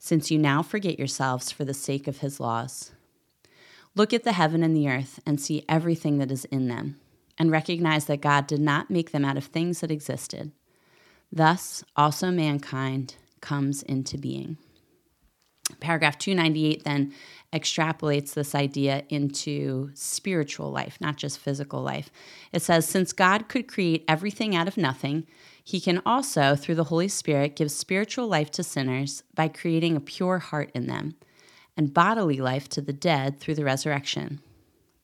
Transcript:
since you now forget yourselves for the sake of his laws. Look at the heaven and the earth and see everything that is in them. And recognize that God did not make them out of things that existed. Thus, also mankind comes into being. Paragraph 298 then extrapolates this idea into spiritual life, not just physical life. It says Since God could create everything out of nothing, he can also, through the Holy Spirit, give spiritual life to sinners by creating a pure heart in them and bodily life to the dead through the resurrection.